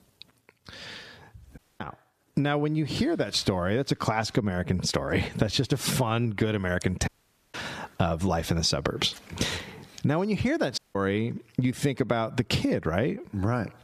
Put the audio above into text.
Now, now when you hear that story, that's a classic American story. That's just a fun, good American tale of life in the suburbs. Now when you hear that story, you think about the kid, right? Right?